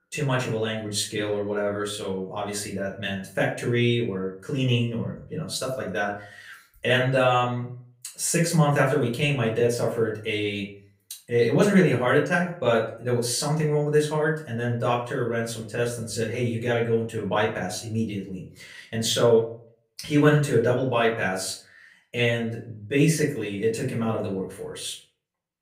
too much of a language skill or whatever. So obviously that meant factory or cleaning or you know stuff like that. And um, six months after we came, my dad suffered a. It wasn't really a heart attack, but there was something wrong with his heart. And then doctor ran some tests and said, "Hey, you got to go into a bypass immediately." And so he went into a double bypass and basically it took him out of the workforce